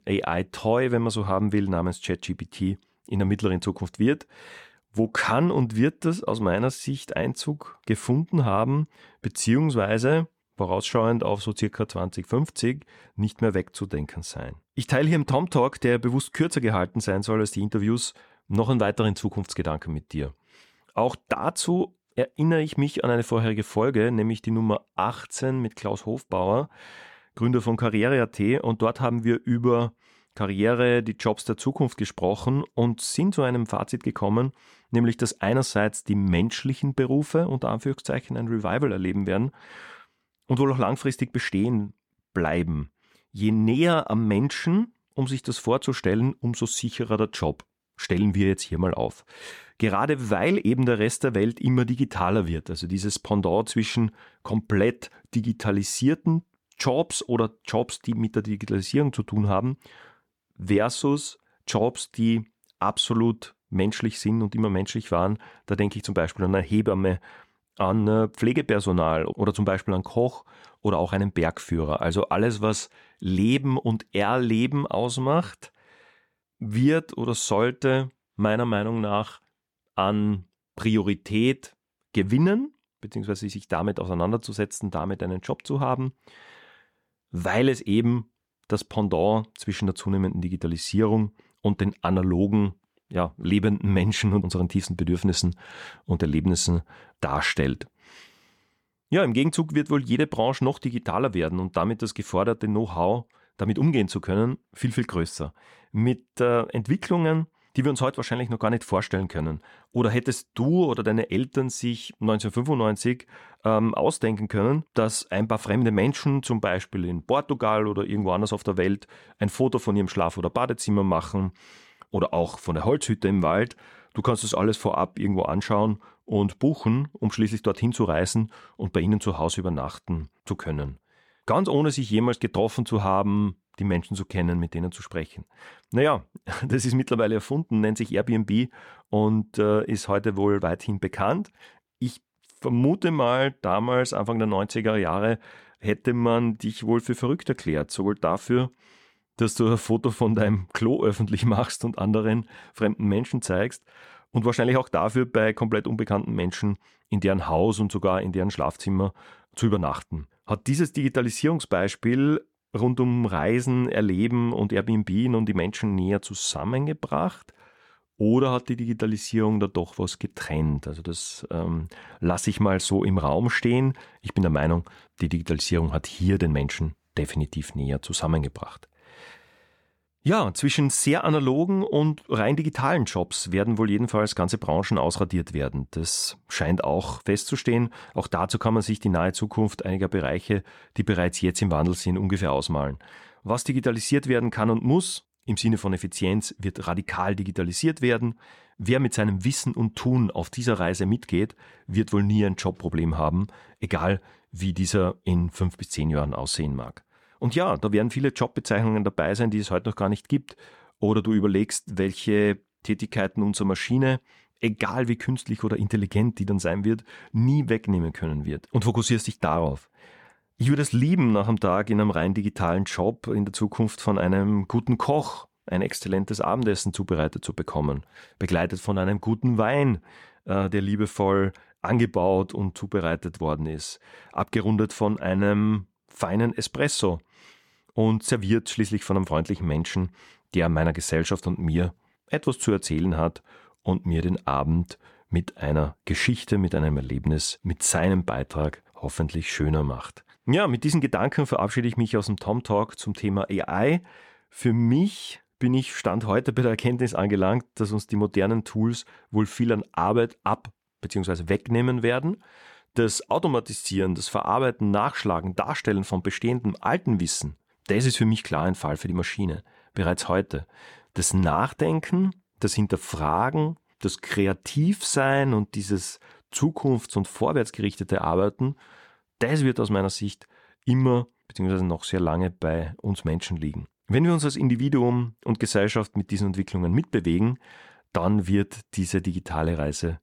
AI-Toy, wenn man so haben will, namens ChatGPT in der mittleren Zukunft wird. Wo kann und wird es aus meiner Sicht Einzug gefunden haben, beziehungsweise vorausschauend auf so circa 2050 nicht mehr wegzudenken sein. Ich teile hier im TomTalk, der bewusst kürzer gehalten sein soll als die Interviews, noch einen weiteren Zukunftsgedanken mit dir. Auch dazu erinnere ich mich an eine vorherige Folge, nämlich die Nummer 18 mit Klaus Hofbauer. Gründer von Karriere.at und dort haben wir über Karriere, die Jobs der Zukunft gesprochen und sind zu einem Fazit gekommen, nämlich dass einerseits die menschlichen Berufe unter Anführungszeichen ein Revival erleben werden und wohl auch langfristig bestehen bleiben. Je näher am Menschen, um sich das vorzustellen, umso sicherer der Job. Stellen wir jetzt hier mal auf. Gerade weil eben der Rest der Welt immer digitaler wird, also dieses Pendant zwischen komplett digitalisierten Jobs oder Jobs, die mit der Digitalisierung zu tun haben, versus Jobs, die absolut menschlich sind und immer menschlich waren. Da denke ich zum Beispiel an eine Hebamme, an uh, Pflegepersonal oder zum Beispiel an Koch oder auch einen Bergführer. Also alles, was Leben und Erleben ausmacht, wird oder sollte meiner Meinung nach an Priorität gewinnen bzw. sich damit auseinanderzusetzen, damit einen Job zu haben. Weil es eben das Pendant zwischen der zunehmenden Digitalisierung und den analogen, ja, lebenden Menschen und unseren tiefsten Bedürfnissen und Erlebnissen darstellt. Ja, im Gegenzug wird wohl jede Branche noch digitaler werden und damit das geforderte Know-how, damit umgehen zu können, viel, viel größer. Mit äh, Entwicklungen. Die wir uns heute wahrscheinlich noch gar nicht vorstellen können. Oder hättest du oder deine Eltern sich 1995 ähm, ausdenken können, dass ein paar fremde Menschen zum Beispiel in Portugal oder irgendwo anders auf der Welt ein Foto von ihrem Schlaf- oder Badezimmer machen oder auch von der Holzhütte im Wald. Du kannst das alles vorab irgendwo anschauen und buchen, um schließlich dorthin zu reisen und bei ihnen zu Hause übernachten zu können. Ganz ohne sich jemals getroffen zu haben, die Menschen zu kennen, mit denen zu sprechen. Naja, das ist mittlerweile erfunden, nennt sich Airbnb und ist heute wohl weithin bekannt. Ich vermute mal, damals, Anfang der 90er Jahre, hätte man dich wohl für verrückt erklärt. Sowohl dafür, dass du ein Foto von deinem Klo öffentlich machst und anderen fremden Menschen zeigst. Und wahrscheinlich auch dafür, bei komplett unbekannten Menschen in deren Haus und sogar in deren Schlafzimmer zu übernachten. Hat dieses Digitalisierungsbeispiel... Rund um Reisen, Erleben und Airbnb und die Menschen näher zusammengebracht? Oder hat die Digitalisierung da doch was getrennt? Also das ähm, lasse ich mal so im Raum stehen. Ich bin der Meinung, die Digitalisierung hat hier den Menschen definitiv näher zusammengebracht. Ja, zwischen sehr analogen und rein digitalen Jobs werden wohl jedenfalls ganze Branchen ausradiert werden. Das scheint auch festzustehen. Auch dazu kann man sich die nahe Zukunft einiger Bereiche, die bereits jetzt im Wandel sind, ungefähr ausmalen. Was digitalisiert werden kann und muss, im Sinne von Effizienz wird radikal digitalisiert werden. Wer mit seinem Wissen und Tun auf dieser Reise mitgeht, wird wohl nie ein Jobproblem haben, egal wie dieser in fünf bis zehn Jahren aussehen mag. Und ja, da werden viele Jobbezeichnungen dabei sein, die es heute noch gar nicht gibt. Oder du überlegst, welche Tätigkeiten unsere Maschine, egal wie künstlich oder intelligent die dann sein wird, nie wegnehmen können wird. Und fokussierst dich darauf. Ich würde es lieben, nach einem Tag in einem rein digitalen Job in der Zukunft von einem guten Koch ein exzellentes Abendessen zubereitet zu bekommen. Begleitet von einem guten Wein, der liebevoll angebaut und zubereitet worden ist. Abgerundet von einem... Feinen Espresso. Und serviert schließlich von einem freundlichen Menschen, der meiner Gesellschaft und mir etwas zu erzählen hat und mir den Abend mit einer Geschichte, mit einem Erlebnis, mit seinem Beitrag hoffentlich schöner macht. Ja, mit diesen Gedanken verabschiede ich mich aus dem Tom Talk zum Thema AI. Für mich bin ich Stand heute bei der Erkenntnis angelangt, dass uns die modernen Tools wohl viel an Arbeit ab- bzw. wegnehmen werden. Das Automatisieren, das Verarbeiten, Nachschlagen, Darstellen von bestehendem alten Wissen, das ist für mich klar ein Fall für die Maschine, bereits heute. Das Nachdenken, das Hinterfragen, das Kreativsein und dieses Zukunfts- und Vorwärtsgerichtete Arbeiten, das wird aus meiner Sicht immer bzw. noch sehr lange bei uns Menschen liegen. Wenn wir uns als Individuum und Gesellschaft mit diesen Entwicklungen mitbewegen, dann wird diese digitale Reise